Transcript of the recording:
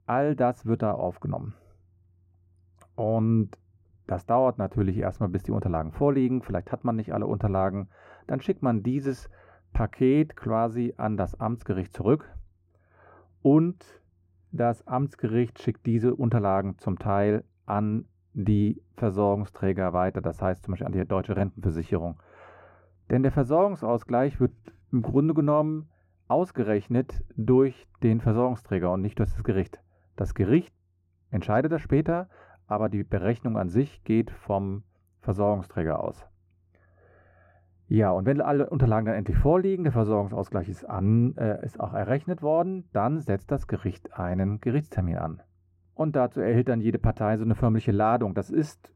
All das wird da aufgenommen. Und das dauert natürlich erstmal, bis die Unterlagen vorliegen. Vielleicht hat man nicht alle Unterlagen. Dann schickt man dieses Paket quasi an das Amtsgericht zurück. Und das Amtsgericht schickt diese Unterlagen zum Teil an die Versorgungsträger weiter. Das heißt zum Beispiel an die deutsche Rentenversicherung. Denn der Versorgungsausgleich wird im Grunde genommen ausgerechnet durch den Versorgungsträger und nicht durch das Gericht. Das Gericht entscheidet das später. Aber die Berechnung an sich geht vom Versorgungsträger aus. Ja, und wenn alle Unterlagen dann endlich vorliegen, der Versorgungsausgleich ist, an, äh, ist auch errechnet worden, dann setzt das Gericht einen Gerichtstermin an. Und dazu erhält dann jede Partei so eine förmliche Ladung. Das ist